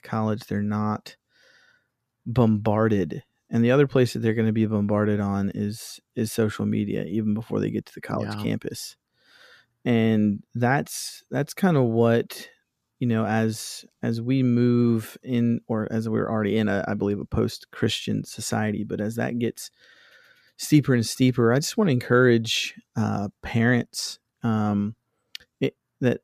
college they're not bombarded and the other place that they're going to be bombarded on is is social media even before they get to the college yeah. campus and that's that's kind of what you know as as we move in or as we're already in a, I believe a post-christian society but as that gets Steeper and steeper. I just want to encourage uh, parents um, it, that